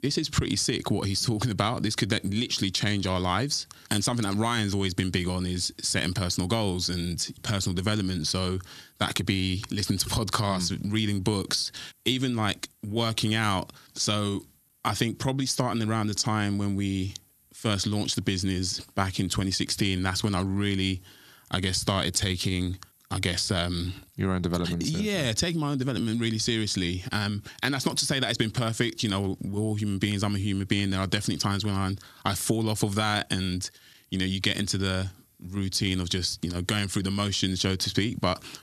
this is pretty sick what he's talking about this could literally change our lives and something that Ryan's always been big on is setting personal goals and personal development so that could be listening to podcasts mm. reading books even like working out so i think probably starting around the time when we first launched the business back in 2016 that's when i really i guess started taking I guess um your own development. Seriously. Yeah, taking my own development really seriously. Um and that's not to say that it's been perfect, you know, we're all human beings, I'm a human being, there are definitely times when I I fall off of that and you know, you get into the routine of just, you know, going through the motions, so to speak, but